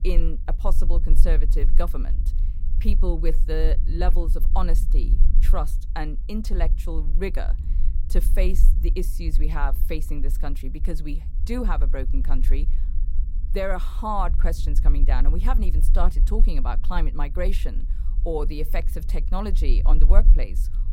in a possible conservative government people with the levels of honesty trust and intellectual rigor to face the issues we have facing this country because we do have a broken country there are hard questions coming down and we haven't even started talking about climate migration or the effects of technology on the workplace